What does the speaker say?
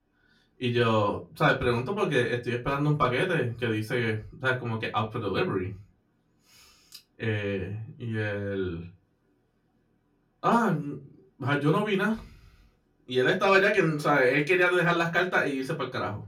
Y yo, o sea, pregunto porque estoy esperando un paquete que dice, o sea, como que out for delivery. Eh, y él. Ah. Yo no vi nada Y él estaba allá que. ¿sabes? él quería dejar las cartas e irse para el carajo.